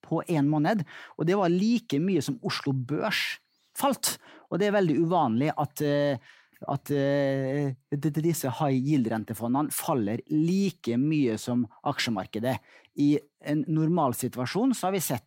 på én måned. Og det var like mye som Oslo Børs falt, og det er veldig uvanlig at uh at uh, d -d disse high yield-rentefondene faller like mye som aksjemarkedet. I en normal normalsituasjon har vi